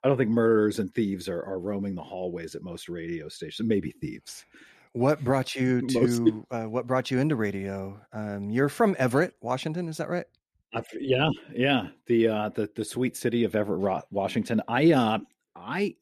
i don't think murderers and thieves are, are roaming the hallways at most radio stations maybe thieves what brought you to uh, what brought you into radio? Um, you're from Everett, Washington, is that right? Yeah, yeah, the uh, the the sweet city of Everett, Ro- Washington. I uh I